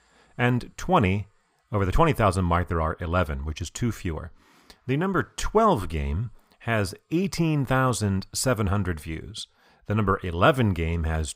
And 20, over the 20,000 mark, there are 11, which is two fewer. The number 12 game has 18,700 views. The number 11 game has